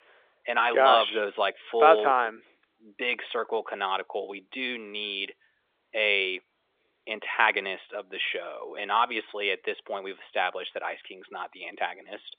and I Gosh. love those like full About time, big circle canonical. We do need a antagonist of the show. And obviously at this point we've established that ice King's not the antagonist